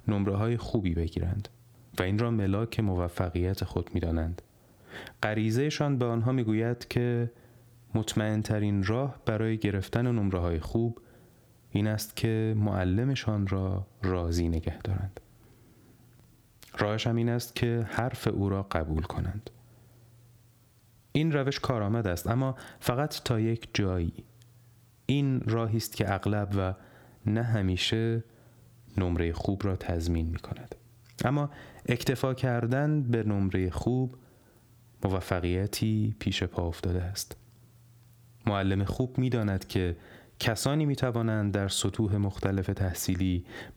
نمره های خوبی بگیرند و این را ملاک موفقیت خود می دانند. قریزه به آنها می گوید که مطمئن ترین راه برای گرفتن نمره های خوب این است که معلمشان را راضی نگه دارند. راهش همین این است که حرف او را قبول کنند. این روش کارآمد است اما فقط تا یک جایی. این راهی است که اغلب و نه همیشه نمره خوب را تضمین می کند. اما اکتفا کردن به نمره خوب موفقیتی پیش پا افتاده است. معلم خوب می داند که کسانی می توانند در سطوح مختلف تحصیلی